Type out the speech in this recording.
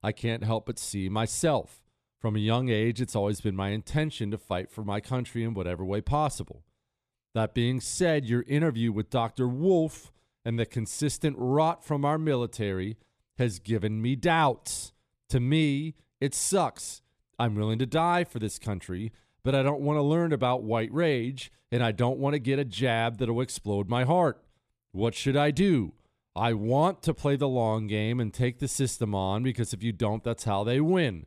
I can't help but see myself. From a young age, it's always been my intention to fight for my country in whatever way possible. That being said, your interview with Dr. Wolf and the consistent rot from our military has given me doubts. To me, it sucks. I'm willing to die for this country, but I don't want to learn about white rage and I don't want to get a jab that'll explode my heart. What should I do? I want to play the long game and take the system on because if you don't, that's how they win.